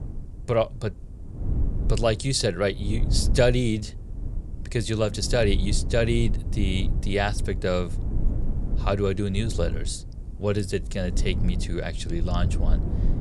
but but but like you said, right? You studied because you love to study. You studied the, the aspect of how do I do newsletters? What is it gonna take me to actually launch one?